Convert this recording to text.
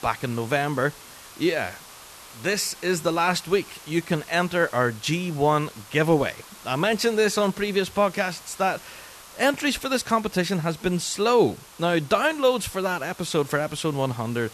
back in November. Yeah. This is the last week you can enter our G1 giveaway. I mentioned this on previous podcasts that. Entries for this competition has been slow. Now, downloads for that episode, for episode 100,